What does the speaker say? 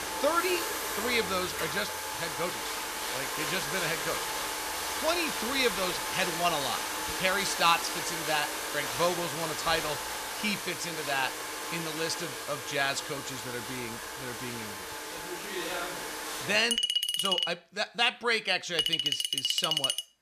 33 of those are just head coaches. Like they've just been a head coach. 23 of those had won a lot terry stotts fits into that frank vogels won a title he fits into that in the list of, of jazz coaches that are being that are being interviewed then so I, that that break actually i think is is somewhat